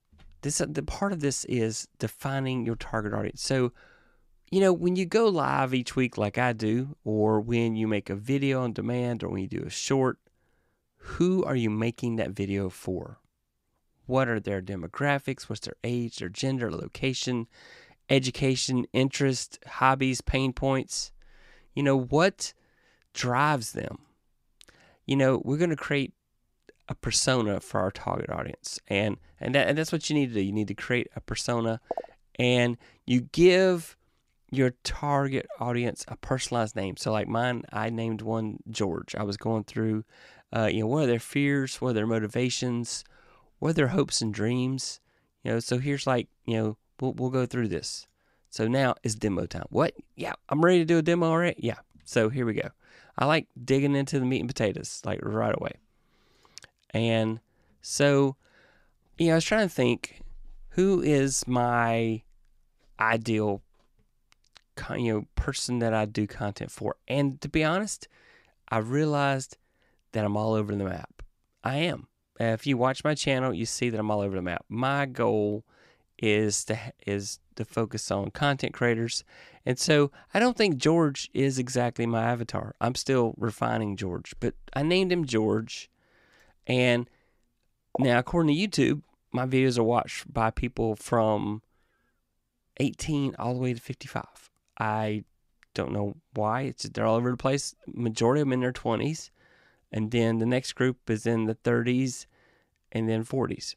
this the part of this is defining your target audience. So, you know, when you go live each week, like I do, or when you make a video on demand, or when you do a short, who are you making that video for? What are their demographics? What's their age? Their gender? Location? Education? Interest? Hobbies? Pain points? You know what drives them? You know we're going to create a persona for our target audience and, and that and that's what you need to do. You need to create a persona and you give your target audience a personalized name. So like mine, I named one George. I was going through uh, you know what are their fears, what are their motivations, what are their hopes and dreams. You know, so here's like, you know, we'll, we'll go through this. So now is demo time. What? Yeah, I'm ready to do a demo already. Yeah. So here we go. I like digging into the meat and potatoes like right away. And so, you know, I was trying to think, who is my ideal you know, person that I do content for? And to be honest, I realized that I'm all over the map. I am. If you watch my channel, you see that I'm all over the map. My goal is to is to focus on content creators. And so I don't think George is exactly my avatar. I'm still refining George, but I named him George. And now, according to YouTube, my videos are watched by people from 18 all the way to 55. I don't know why. It's just they're all over the place. Majority of them in their 20s. And then the next group is in the 30s and then 40s.